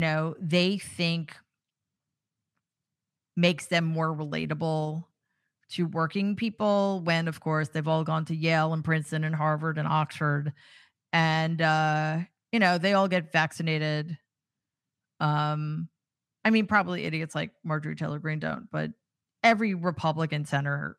they think makes them more relatable to working people when, of course, they've all gone to yale and princeton and harvard and oxford and, uh, you know, they all get vaccinated. Um, i mean, probably idiots like marjorie taylor green don't, but every republican center